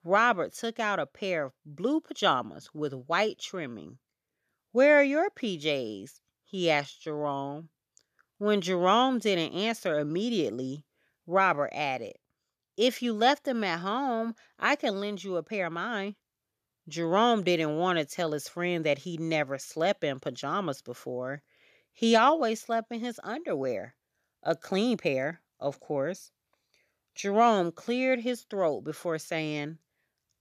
robert took out a pair of blue pajamas with white trimming where are your p j s he asked jerome when jerome didn't answer immediately robert added if you left them at home i can lend you a pair of mine. jerome didn't want to tell his friend that he'd never slept in pajamas before. He always slept in his underwear, a clean pair, of course. Jerome cleared his throat before saying,